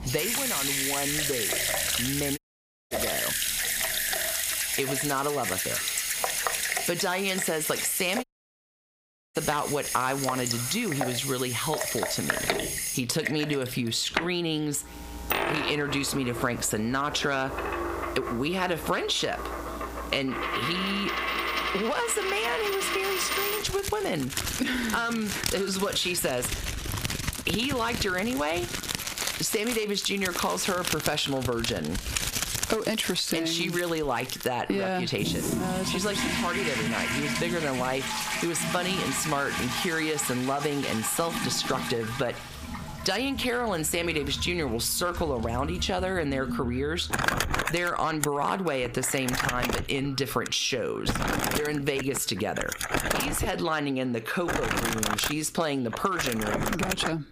They went on one date many ago. It was not a love affair. But Diane says, like, Sammy about what I wanted to do. He was really helpful to me. He took me to a few screenings, he introduced me to Frank Sinatra. We had a friendship, and he. Was a man who was very strange with women. Um, is what she says. He liked her anyway. Sammy Davis Jr. calls her a professional virgin. Oh, interesting. And she really liked that yeah. reputation. Uh, She's like he partied every night. He was bigger than life. He was funny and smart and curious and loving and self-destructive. But Diane Carroll and Sammy Davis Jr. will circle around each other in their careers. They're on Broadway at the same time, but in different shows. They're in Vegas together. He's headlining in the Copa Room. She's playing the Persian Room. Gotcha.